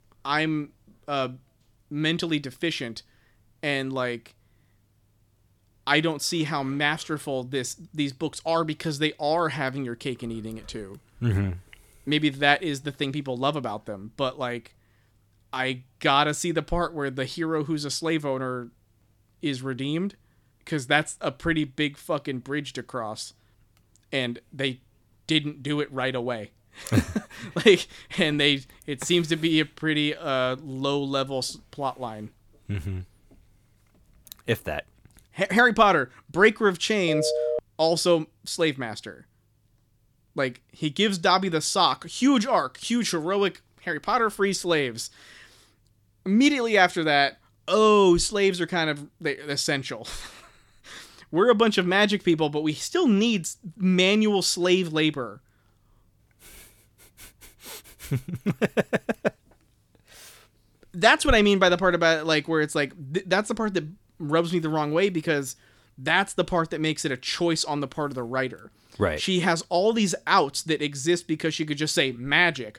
i'm uh mentally deficient and like i don't see how masterful this these books are because they are having your cake and eating it too mm-hmm. maybe that is the thing people love about them but like I got to see the part where the hero who's a slave owner is redeemed cuz that's a pretty big fucking bridge to cross and they didn't do it right away. like and they it seems to be a pretty uh low level plot line. Mhm. If that. Ha- Harry Potter, breaker of chains, also slave master. Like he gives Dobby the sock, huge arc, huge heroic Harry Potter free slaves. Immediately after that, oh, slaves are kind of essential. We're a bunch of magic people, but we still need manual slave labor. that's what I mean by the part about, like, where it's like, th- that's the part that rubs me the wrong way because that's the part that makes it a choice on the part of the writer. Right. She has all these outs that exist because she could just say magic,